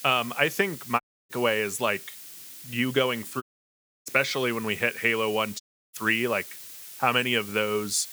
Um I think my takeaway is like you going through especially when we hit Halo 1 2 3 like how many of those